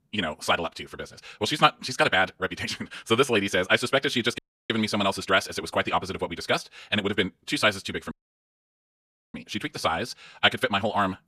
You know, sidle up to you for business. Well, she's not, she's got a bad reputation. so, this lady says, I suspected she had just given me someone else's dress as it was quite the opposite of what we discussed, and it would have been two sizes too big for me. She tweaked the size. I could fit my whole arm